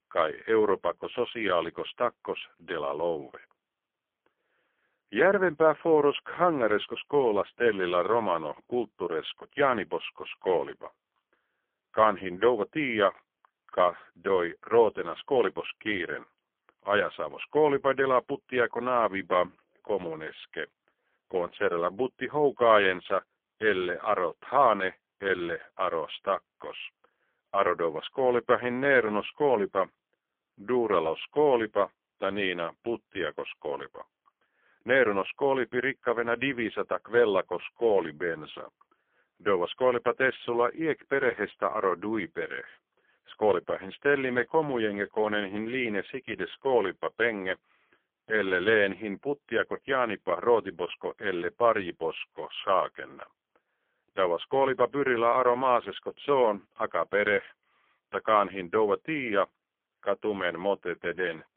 kai europako sosiaalikos takkos dela louve. Järvenpää foros khangaresko koola stellila romano kulttureskot Boskos kooliba. Kanhin douva tiia, ka doi rootena skolipos kiiren. ajasavos skooliba puttiako naaviba, komuneske. Koon butti houkaajensa, elle arot haane elle arostakkos. Aro, aro dovas koolipahin koolipa, duuralos koolipa, ta niina puttiakos koolipa. koolipi rikkavena divisa tak koolibensa. Dovas tessula iek perehesta aro duipereh. skolipahin stellime komujengekoonen hin liine sikides koolipa penge, elle leenhin hin puttiakot jaanipa rootiposko elle pariposko saakenna. Davos pyrillä aro maasesko tsoon, pere, takaanhin doua tiia, katumen moteteden